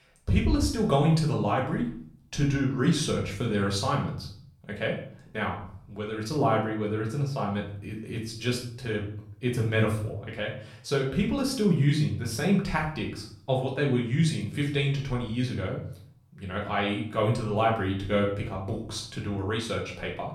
people are still going to the library to do research for their assignments, okay? Now, whether it's a library, whether it's an assignment, it's just to it's a metaphor, okay? So people are still using the same tactics of what they were using 15 to 20 years ago, you know, i.e. go into the library to go pick up books to do a research paper.